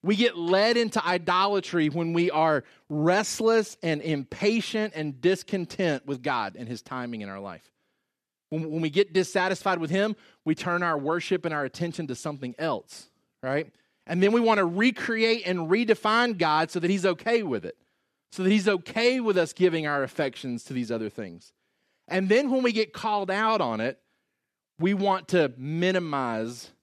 we get led into idolatry when we are restless and impatient and discontent with god and his timing in our life when we get dissatisfied with him we turn our worship and our attention to something else right and then we want to recreate and redefine god so that he's okay with it so that he's okay with us giving our affections to these other things and then when we get called out on it we want to minimize